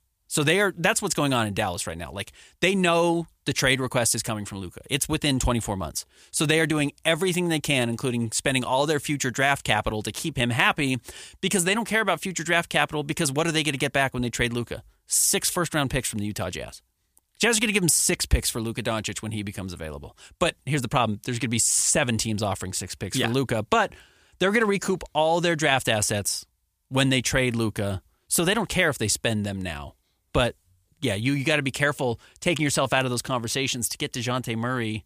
So they are that's what's going on in Dallas right now. Like they know the trade request is coming from Luca. It's within twenty four months. So they are doing everything they can, including spending all their future draft capital to keep him happy because they don't care about future draft capital. Because what are they gonna get back when they trade Luca? Six first round picks from the Utah Jazz. Jazz is gonna give him six picks for Luka Doncic when he becomes available. But here's the problem there's gonna be seven teams offering six picks yeah. for Luca, but they're gonna recoup all their draft assets when they trade Luca. So they don't care if they spend them now. But, yeah, you, you got to be careful taking yourself out of those conversations to get Dejounte Murray,